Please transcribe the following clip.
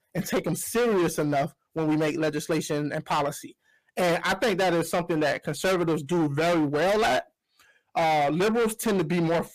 and take them serious enough when we make legislation and policy. And I think that is something that conservatives do very well at. Uh, liberals tend to be more